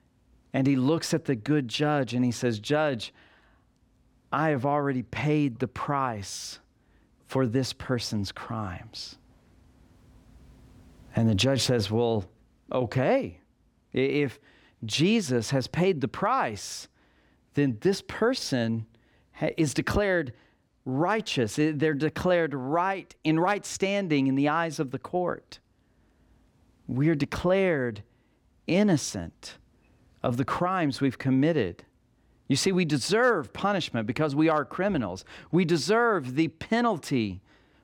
and he looks at the good judge and he says, Judge, I have already paid the price for this person's crimes. And the judge says, "Well, okay. If Jesus has paid the price, then this person is declared righteous. They're declared right in right standing in the eyes of the court. We are declared innocent of the crimes we've committed." You see, we deserve punishment because we are criminals. We deserve the penalty.